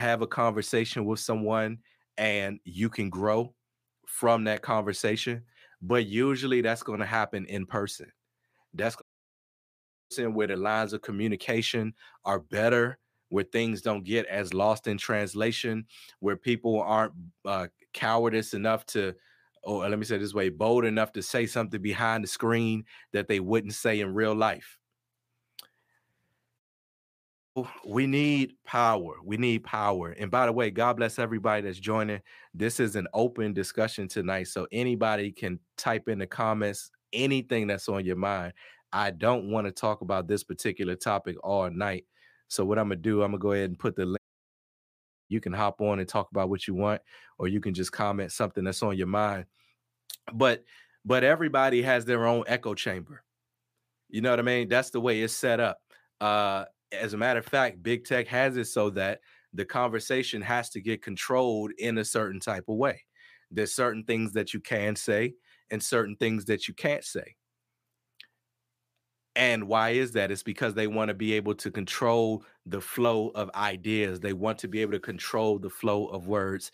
have a conversation with someone and you can grow from that conversation but usually that's going to happen in person that's going person where the lines of communication are better where things don't get as lost in translation where people aren't uh, cowardice enough to or oh, let me say it this way bold enough to say something behind the screen that they wouldn't say in real life we need power. We need power. And by the way, God bless everybody that's joining. This is an open discussion tonight, so anybody can type in the comments anything that's on your mind. I don't want to talk about this particular topic all night. So what I'm going to do, I'm going to go ahead and put the link you can hop on and talk about what you want or you can just comment something that's on your mind. But but everybody has their own echo chamber. You know what I mean? That's the way it's set up. Uh as a matter of fact, big tech has it so that the conversation has to get controlled in a certain type of way. There's certain things that you can say and certain things that you can't say. And why is that? It's because they want to be able to control the flow of ideas. They want to be able to control the flow of words.